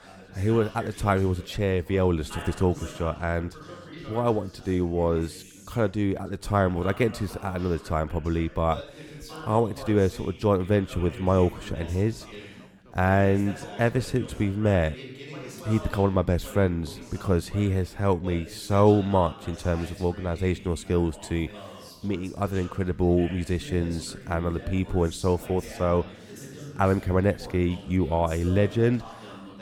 and he was at the time he was a chair violist of this orchestra. And what I wanted to do was kind of do at the time was I get into this at another time probably, but. I wanted to do a sort of joint venture with my orchestra and his. And ever since we've met, he's become one of my best friends because he has helped me so much in terms of organisational skills to meeting other incredible musicians and other people and so forth. So, Alan Kamenetsky, you are a legend.